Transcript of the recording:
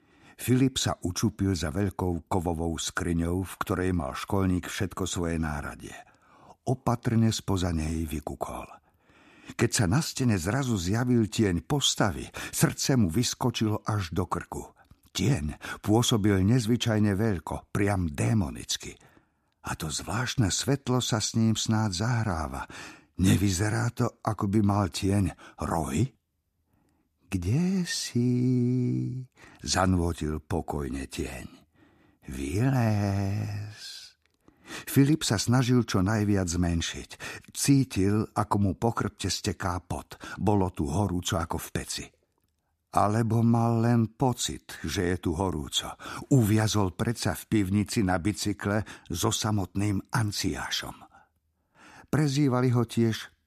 Filip sa učupil za veľkou kovovou skriňou, v ktorej mal školník všetko svoje náradie. Opatrne spoza nej vykukol. Keď sa na stene zrazu zjavil tieň postavy, srdce mu vyskočilo až do krku. Tien pôsobil nezvyčajne veľko, priam démonicky. A to zvláštne svetlo sa s ním snáď zahráva. Nevyzerá to, ako by mal tieň rohy? Kde si? Zanvotil pokojne tieň. Vyles. Filip sa snažil čo najviac zmenšiť. Cítil, ako mu po steká pot. Bolo tu horúco ako v peci. Alebo mal len pocit, že je tu horúco. Uviazol predsa v pivnici na bicykle so samotným anciášom. Prezývali ho tiež